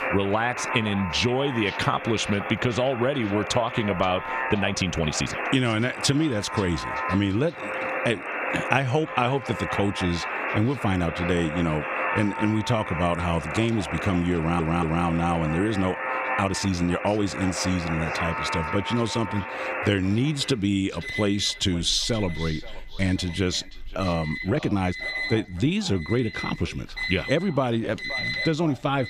relax and enjoy the accomplishment because already we're talking about the 1920 season you know and that, to me that's crazy i mean let I, I hope i hope that the coaches and we'll find out today you know and and we talk about how the game has become year-round now and there is no out of season they're always in season and that type of stuff but you know something there needs to be a place to celebrate and to just um, recognize that these are great accomplishments yeah everybody there's only five